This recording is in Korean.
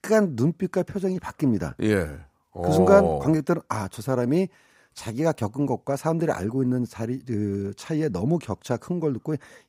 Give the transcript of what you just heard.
눈빛과 표정이 바뀝니다. 예. 그 순간 관객들은 아저 사람이 자기가 겪은 것과 사람들이 알고 있는 사리 그 차이에 너무 격차 큰걸놓고